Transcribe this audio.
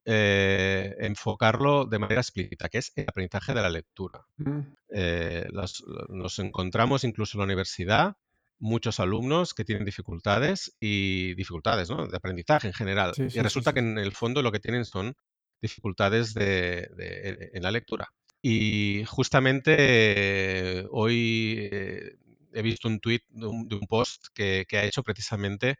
eh, enfocarlo de manera explícita que es el aprendizaje de la lectura mm. eh, los, los, nos encontramos incluso en la universidad muchos alumnos que tienen dificultades y dificultades ¿no? de aprendizaje en general sí, y sí, resulta sí, sí. que en el fondo lo que tienen son dificultades de, de, de, en la lectura y justamente hoy he visto un tweet de un post que ha hecho precisamente